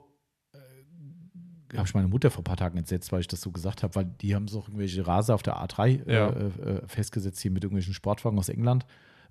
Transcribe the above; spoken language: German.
ja. habe ich meine Mutter vor ein paar Tagen entsetzt, weil ich das so gesagt habe, weil die haben so irgendwelche Rase auf der A3 ja. äh, äh, festgesetzt, hier mit irgendwelchen Sportwagen aus England.